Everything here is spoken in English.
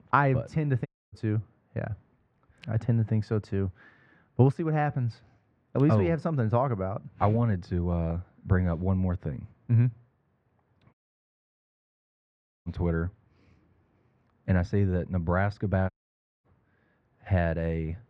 I but. tend to think too. Yeah. I tend to think so too. But we'll see what happens. At least oh, we have something to talk about. I wanted to uh bring up one more thing. Mm-hmm. on Twitter, and I see that Nebraska basketball had a